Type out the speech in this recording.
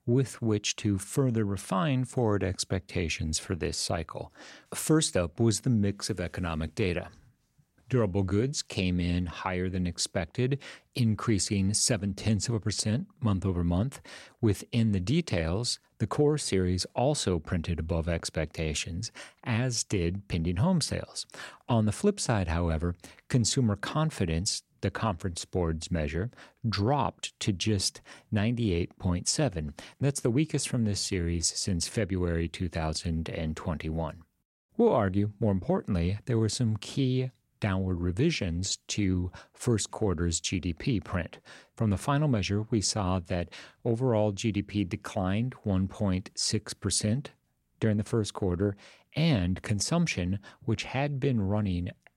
with which to further refine forward expectations for this cycle. First up was the mix of economic data. Durable goods came in higher than expected, increasing seven tenths of a percent month over month. Within the details, the core series also printed above expectations, as did pending home sales. On the flip side, however, consumer confidence, the conference board's measure, dropped to just 98.7. That's the weakest from this series since February 2021. We'll argue, more importantly, there were some key Downward revisions to first quarter's GDP print. From the final measure, we saw that overall GDP declined 1.6% during the first quarter, and consumption, which had been running